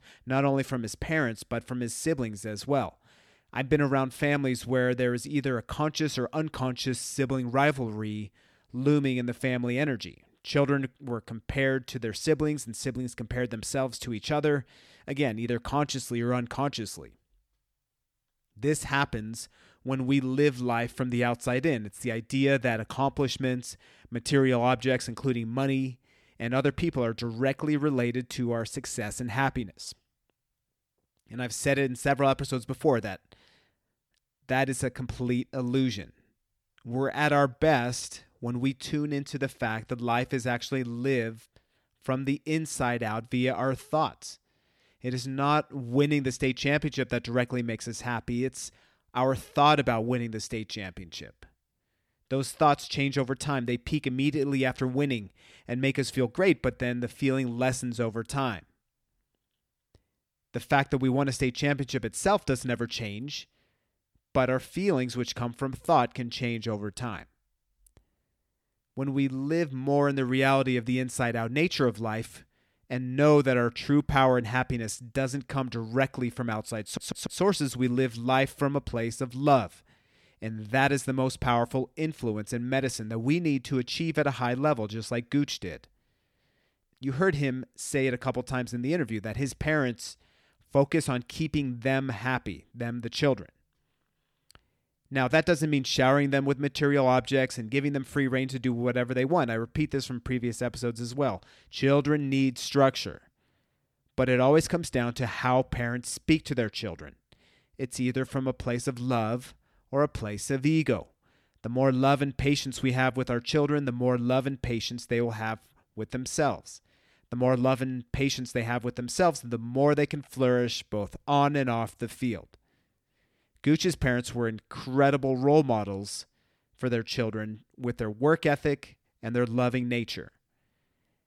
not only from his parents, but from his siblings as well. I've been around families where there is either a conscious or unconscious sibling rivalry looming in the family energy. Children were compared to their siblings, and siblings compared themselves to each other, again, either consciously or unconsciously. This happens when we live life from the outside in. It's the idea that accomplishments, material objects, including money, and other people, are directly related to our success and happiness. And I've said it in several episodes before that that is a complete illusion. We're at our best. When we tune into the fact that life is actually lived from the inside out via our thoughts, it is not winning the state championship that directly makes us happy. It's our thought about winning the state championship. Those thoughts change over time. They peak immediately after winning and make us feel great, but then the feeling lessens over time. The fact that we won a state championship itself does never change, but our feelings, which come from thought, can change over time. When we live more in the reality of the inside out nature of life and know that our true power and happiness doesn't come directly from outside sources, we live life from a place of love. And that is the most powerful influence in medicine that we need to achieve at a high level, just like Gooch did. You heard him say it a couple times in the interview that his parents focus on keeping them happy, them, the children. Now, that doesn't mean showering them with material objects and giving them free reign to do whatever they want. I repeat this from previous episodes as well. Children need structure. But it always comes down to how parents speak to their children. It's either from a place of love or a place of ego. The more love and patience we have with our children, the more love and patience they will have with themselves. The more love and patience they have with themselves, the more they can flourish both on and off the field. Gucci's parents were incredible role models for their children with their work ethic and their loving nature.